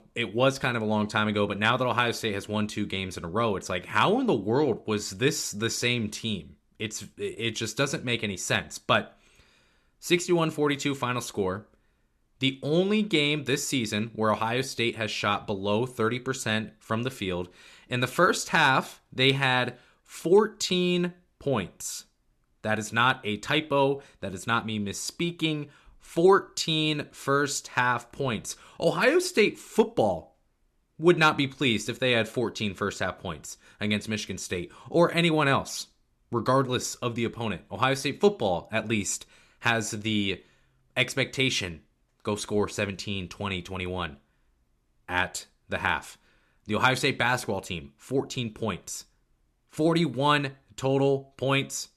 It was kind of a long time ago, but now that Ohio State has won two games in a row, it's like, how in the world was this the same team? It's it just doesn't make any sense. But 61 42 final score. The only game this season where Ohio State has shot below 30% from the field. In the first half, they had 14 points. That is not a typo. That is not me misspeaking. 14 first half points. Ohio State football would not be pleased if they had 14 first half points against Michigan State or anyone else, regardless of the opponent. Ohio State football, at least, has the expectation. Go score 17, 20, 21 at the half. The Ohio State basketball team, 14 points. 41 total points.